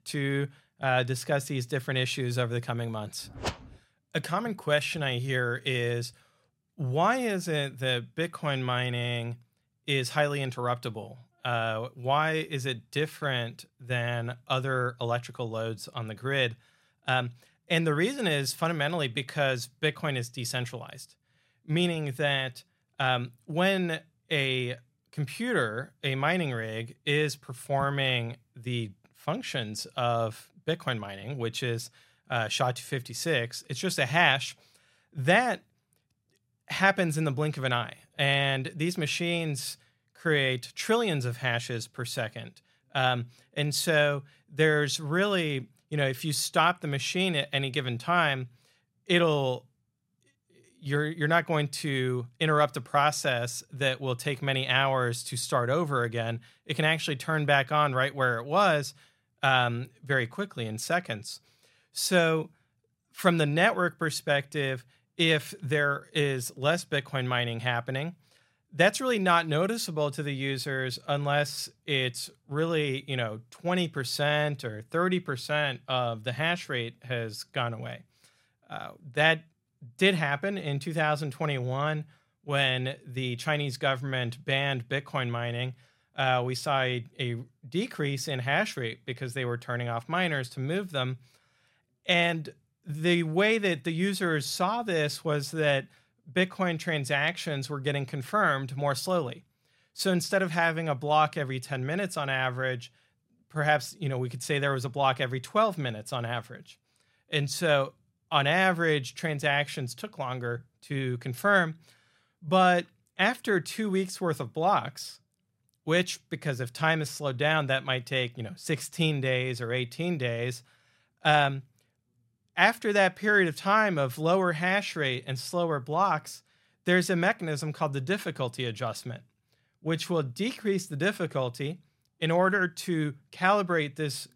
to uh, discuss these different issues over the coming months. A common question I hear is, why is it that Bitcoin mining is highly interruptible? Uh, why is it different than other electrical loads on the grid? Um, and the reason is fundamentally because Bitcoin is decentralized, meaning that um, when a computer, a mining rig, is performing the functions of Bitcoin mining, which is uh, SHA 256, it's just a hash. That happens in the blink of an eye. And these machines create trillions of hashes per second. Um, and so there's really you know if you stop the machine at any given time it'll you're you're not going to interrupt a process that will take many hours to start over again it can actually turn back on right where it was um, very quickly in seconds so from the network perspective if there is less bitcoin mining happening That's really not noticeable to the users unless it's really, you know, 20% or 30% of the hash rate has gone away. Uh, That did happen in 2021 when the Chinese government banned Bitcoin mining. Uh, We saw a, a decrease in hash rate because they were turning off miners to move them. And the way that the users saw this was that bitcoin transactions were getting confirmed more slowly so instead of having a block every 10 minutes on average perhaps you know we could say there was a block every 12 minutes on average and so on average transactions took longer to confirm but after two weeks worth of blocks which because if time is slowed down that might take you know 16 days or 18 days um, after that period of time of lower hash rate and slower blocks, there's a mechanism called the difficulty adjustment which will decrease the difficulty in order to calibrate this